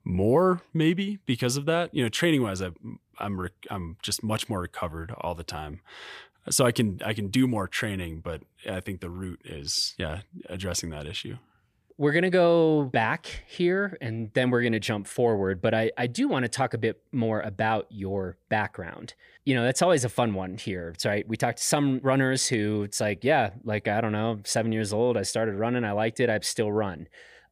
more maybe because of that you know training wise I've, i'm rec- i'm just much more recovered all the time so i can i can do more training but i think the root is yeah addressing that issue we're going to go back here and then we're going to jump forward but i, I do want to talk a bit more about your background you know that's always a fun one here It's so, right we talked to some runners who it's like yeah like i don't know 7 years old i started running i liked it i've still run